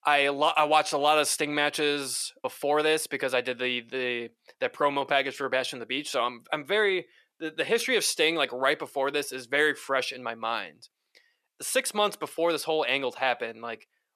I, lo- I watched a lot of Sting matches before this because I did the the that promo package for Bash on the Beach, so I'm I'm very the, the history of Sting like right before this is very fresh in my mind. 6 months before this whole angle happened, like